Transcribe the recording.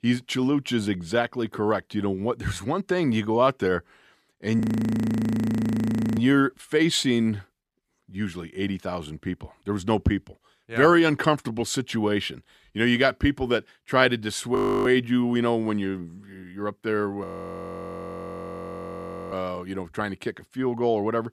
He's Chaluch is exactly correct. You know what? There's one thing. You go out there, and you're facing usually 80,000 people. There was no people. Yeah. Very uncomfortable situation you know you got people that try to dissuade you you know when you're you're up there uh, you know trying to kick a field goal or whatever